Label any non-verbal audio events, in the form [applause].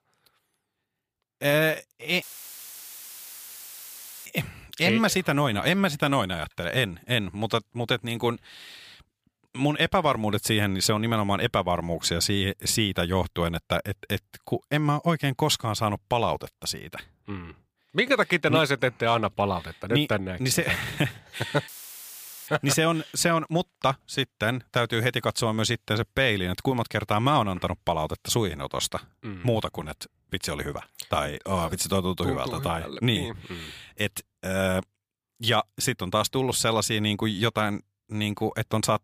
Ee, en, mä sitä noina, en mä sitä noina ajattele, en. en. Mutta mut niin mun epävarmuudet siihen, niin se on nimenomaan epävarmuuksia sii, siitä johtuen, että et, et, kun en mä oikein koskaan saanut palautetta siitä. Hmm. Minkä takia te ni, naiset ette anna palautetta nyt ni, tänne? Niin se, [laughs] ni se, on, se on, mutta sitten täytyy heti katsoa myös itse se peili, että kuinka kertaa mä oon antanut palautetta suihinotosta hmm. muuta kuin että vitsi oli hyvä. Tai oo oh, vitsi hyvältä. Tai, puu. niin. Mm. Et, äh, ja sitten on taas tullut sellaisia niin kuin jotain, niin kuin, että on